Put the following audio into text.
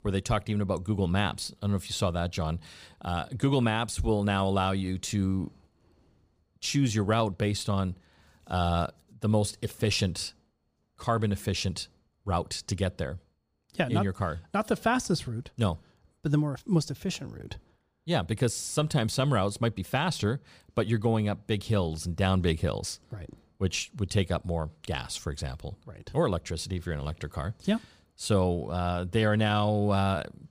where they talked even about Google Maps. I don't know if you saw that, John. Uh, Google Maps will now allow you to choose your route based on uh, the most efficient, carbon-efficient route to get there. Yeah, in not, your car, not the fastest route. No, but the more most efficient route yeah because sometimes some routes might be faster but you're going up big hills and down big hills right. which would take up more gas for example right. or electricity if you're in an electric car Yeah. so uh, they are now uh,